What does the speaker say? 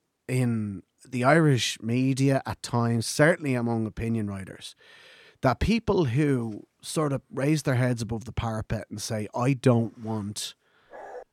in the Irish media at times, certainly among opinion writers, that people who sort of raise their heads above the parapet and say, I don't want.